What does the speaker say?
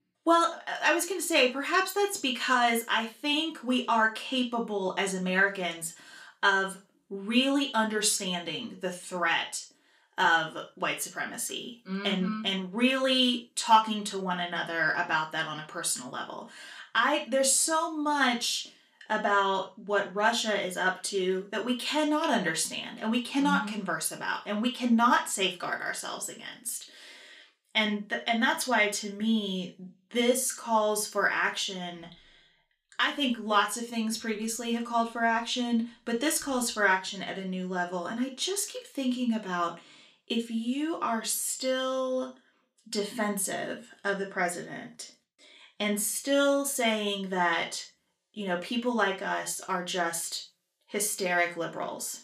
Well, I was going to say perhaps that's because I think we are capable as Americans of really understanding the threat of white supremacy mm-hmm. and, and really talking to one another about that on a personal level. I there's so much about what Russia is up to that we cannot understand and we cannot mm-hmm. converse about and we cannot safeguard ourselves against. And th- and that's why to me this calls for action. I think lots of things previously have called for action, but this calls for action at a new level. And I just keep thinking about if you are still defensive of the president and still saying that, you know, people like us are just hysteric liberals,